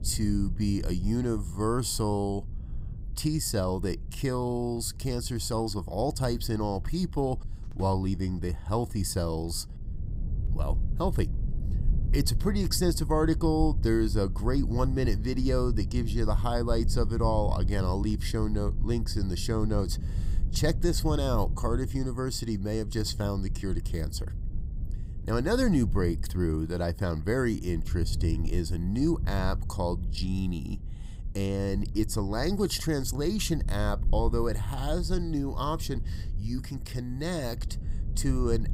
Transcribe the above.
to be a universal. T cell that kills cancer cells of all types in all people while leaving the healthy cells well, healthy. It's a pretty extensive article. There's a great 1-minute video that gives you the highlights of it all. Again, I'll leave show note, links in the show notes. Check this one out. Cardiff University may have just found the cure to cancer. Now, another new breakthrough that I found very interesting is a new app called Genie and it's a language translation app although it has a new option you can connect to an